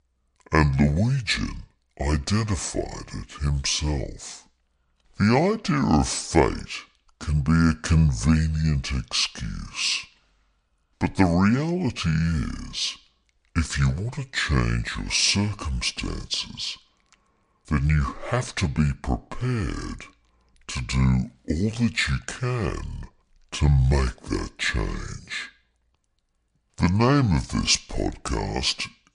And, Luigian. Identified it himself. The idea of fate can be a convenient excuse, but the reality is, if you want to change your circumstances, then you have to be prepared to do all that you can to make that change. The name of this podcast